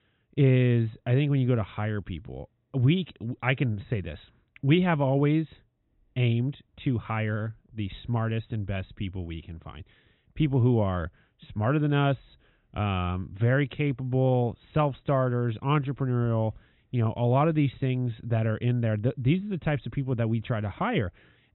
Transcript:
is, I think, when you go to hire people, we I can say this: we have always aimed to hire the smartest and best people we can find, people who are smarter than us, um, very capable, self starters, entrepreneurial. You know, a lot of these things that are in there. Th- these are the types of people that we try to hire.